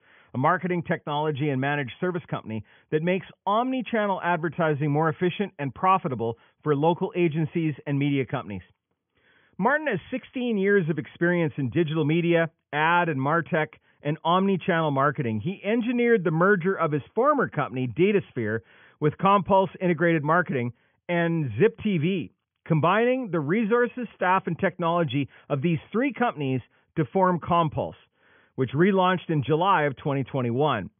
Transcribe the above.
a marketing technology and managed service company that makes omni channel advertising more efficient and profitable for local agencies and media companies. Martin has 16 years of experience in digital media, ad and martech, and omni channel marketing. He engineered the merger of his former company, Datasphere, with Compulse Integrated Marketing and ZipTV. Combining the resources, staff, and technology of these three companies to form Compulse, which relaunched in July of